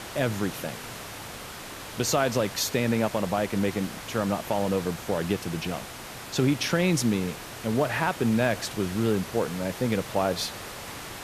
Everything. Besides like standing up on a bike and making sure I'm not falling over before I get to the jump. So he trains me and what happened next was really important and I think it applies